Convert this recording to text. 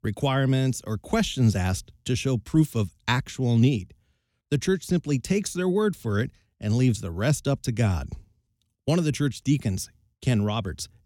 requirements, or questions asked to show proof of actual need. The church simply takes their word for it and leaves the rest up to God. One of the church deacons, Ken Roberts,